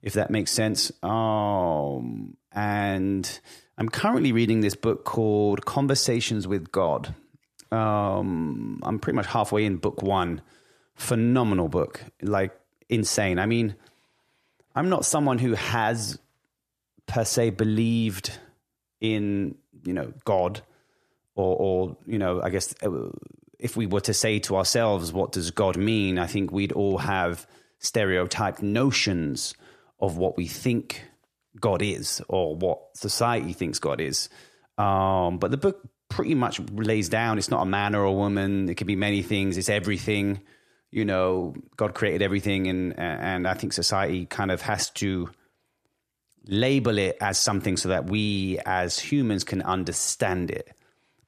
if that makes sense um and i'm currently reading this book called Conversations with god um i'm pretty much halfway in book one phenomenal book like insane i mean i'm not someone who has per se believed in you know God or or you know i guess uh, if we were to say to ourselves, "What does God mean?" I think we'd all have stereotyped notions of what we think God is, or what society thinks God is. Um, but the book pretty much lays down: it's not a man or a woman; it could be many things. It's everything. You know, God created everything, and and I think society kind of has to label it as something so that we, as humans, can understand it.